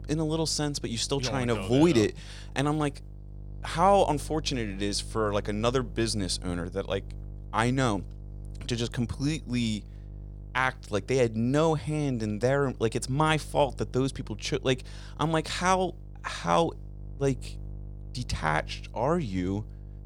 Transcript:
in a little sense but you're still you still try and avoid it and i'm like how unfortunate it is for like another business owner that like i know to just completely act like they had no hand in their like it's my fault that those people chose like i'm like how how like detached are you